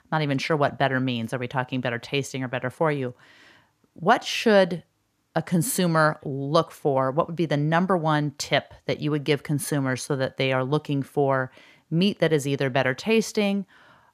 not even sure what better means. Are we talking better tasting or better for you? What should a consumer look for? What would be the number one tip that you would give consumers so that they are looking for meat that is either better tasting